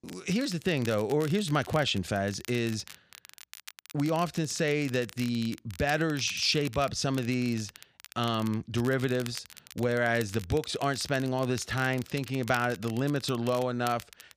Here's the thing, though, or here's my question, Fez is. We often say that the betters shape up some of these um, derivatives, whereas the books aren't spending all this time thinking about it. the limits are low enough.